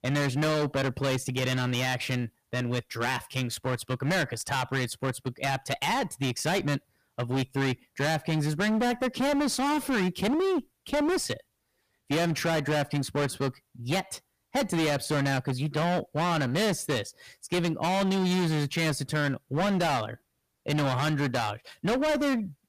And there's no better place to get in on the action than with DraftKings Sportsbook America's top rated sportsbook app to add to the excitement of week three. DraftKings is bringing back their Canvas offer. Are you kidding me? Can't miss it. If you haven't tried drafting Sportsbook yet, head to the App Store now because you don't want to miss this. It's giving all new users a chance to turn $1 into a $100. Know why they're